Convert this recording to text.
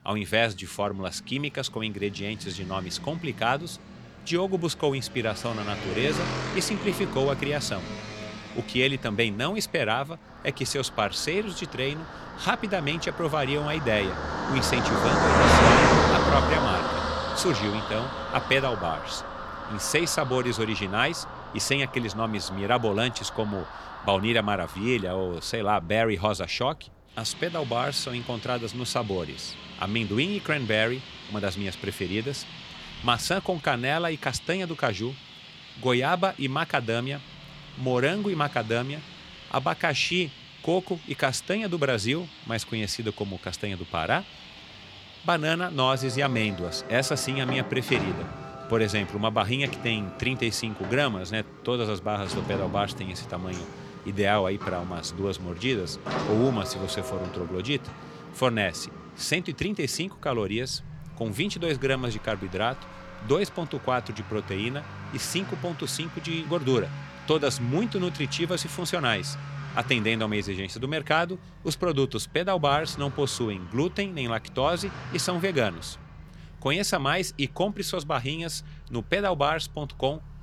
Ao invés de fórmulas químicas com ingredientes de nomes complicados, Diogo buscou inspiração na natureza e simplificou a criação. O que ele também não esperava é que seus parceiros de treino rapidamente aprovariam a ideia, o incentivando a iniciar a própria marca. Surgiu então a Pedal Bars. Em seis sabores originais e sem aqueles nomes mirabolantes como Baunilha Maravilha ou, sei lá, Berry Rosa Shock, as Pedal Bars são encontradas nos sabores amendoim e cranberry, uma das minhas preferidas, maçã com canela e castanha do caju, goiaba e macadâmia. Morango e macadâmia, abacaxi, coco e castanha do Brasil, mais conhecida como castanha do Pará, banana, nozes e amêndoas. Essa sim é a minha preferida. Por exemplo, uma barrinha que tem 35 gramas, né? todas as barras do pé da têm esse tamanho ideal aí para umas duas mordidas, ou uma se você for um troglodita, fornece 135 calorias, com 22 gramas de carboidrato, 2,4 de proteína e 5,5 de gordura todas muito nutritivas e funcionais, atendendo a uma exigência do mercado, os produtos Pedal Bars não possuem glúten nem lactose e são veganos. Conheça mais e compre suas barrinhas no